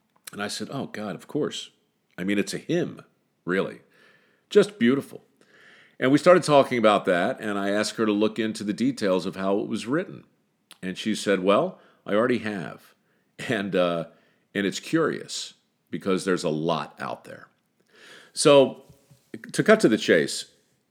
And I said, Oh, God, of course. I mean, it's a hymn, really. Just beautiful and we started talking about that and i asked her to look into the details of how it was written and she said well i already have and, uh, and it's curious because there's a lot out there so to cut to the chase